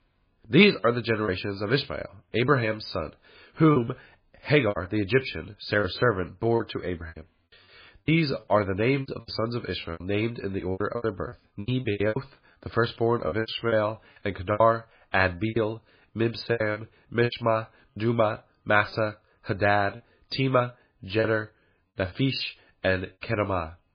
These are the generations of Ishmael, Abraham's son, whom Hagar, the Egyptian Sarah's servant, bore to Abraham. These are the names of the sons of Ishmael, named in the order of their birth: Neh-beoth, the firstborn of Ishmael, and Kedar, Adbeel, Mibsam, Mishma, Duma, Massa, Hadad, Temah, Jether, Naphish, and Kedamah.